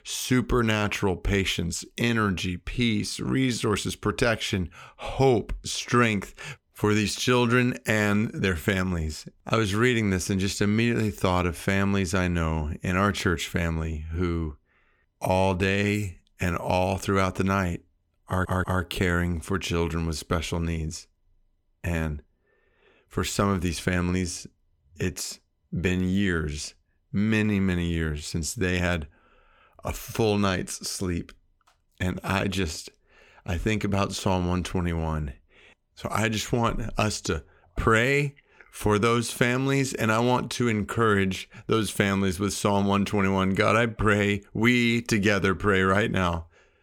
supernatural patience, energy, peace, resources, protection, hope, strength for these children and their families. I was reading this and just immediately thought of families I know in our church family who all day and all throughout the night are caring for children with special needs. And for some of these families, it's been years, many, many years since they had a full night's sleep. And I just, I think about Psalm 121. So I just want us to pray for those families and I want to encourage those families with Psalm 121. God, I pray, we together pray right now